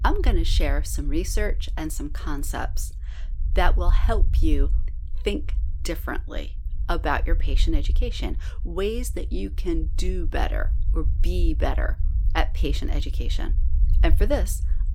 I'm going to share some research and some concepts that will help you think differently about your patient education, ways that you can do better or be better at patient education. And for this,